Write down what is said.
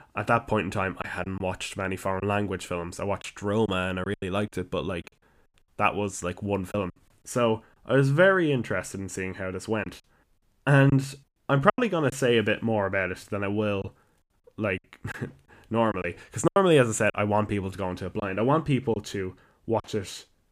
at that point in time i hadn't watched many foreign language films i watched roma and i really liked it but like that was like one film so i was very interested in seeing how this went and i'm probably gonna say a bit more about it than i will like normally because normally as i said i want people to go into a blind i want people to watch it